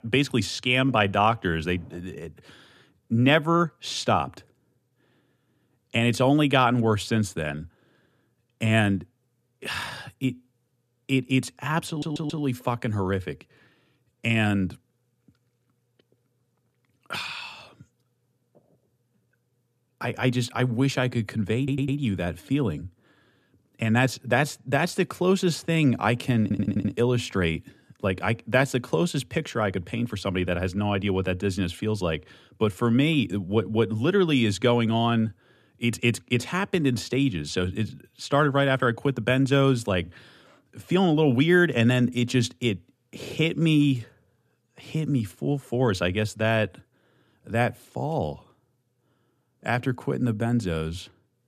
basically scammed by doctors they it never stopped and it's only gotten worse since then, and it it it's absolutely fucking horrific and uh, i i just i wish I could convey to you that feeling and that's that's that's the closest thing I can illustrate like i that's the closest picture I could paint for somebody that has no idea what that dizziness feels like, but for me what what literally is going on. It's it's it's happened in stages. So it started right after I quit the benzos, like feeling a little weird, and then it just it hit me hit me full force. I guess that that fall after quitting the benzos,